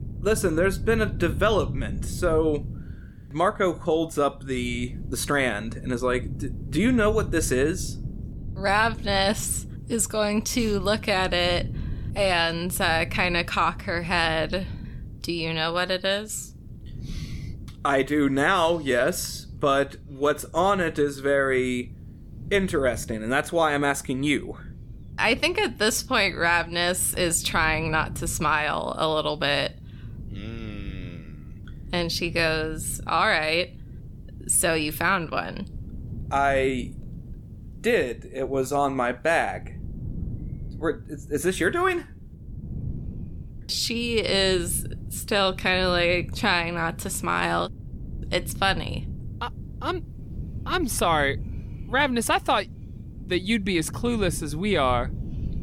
listen there's been a development so marco holds up the, the strand and is like D- do you know what this is ravness is going to look at it and uh, kind of cock her head do you know what it is I do now, yes, but what's on it is very interesting, and that's why I'm asking you. I think at this point, Rabness is trying not to smile a little bit. Mm. And she goes, All right, so you found one. I did. It was on my bag. Is this your doing? she is still kind of like trying not to smile it's funny uh, i'm i'm sorry ravenous i thought that you'd be as clueless as we are